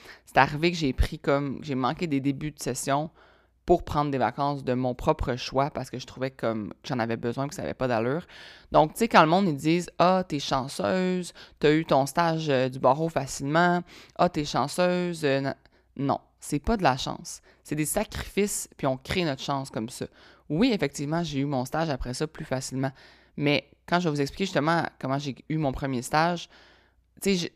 arrivé que j'ai pris comme j'ai manqué des débuts de session pour prendre des vacances de mon propre choix parce que je trouvais comme que j'en avais besoin et que ça n'avait pas d'allure. Donc tu sais quand le monde ils disent ah t'es chanceuse t'as eu ton stage euh, du barreau facilement ah t'es chanceuse euh, non. non c'est pas de la chance c'est des sacrifices puis on crée notre chance comme ça. Oui effectivement j'ai eu mon stage après ça plus facilement mais quand je vais vous expliquer justement comment j'ai eu mon premier stage, tu sais,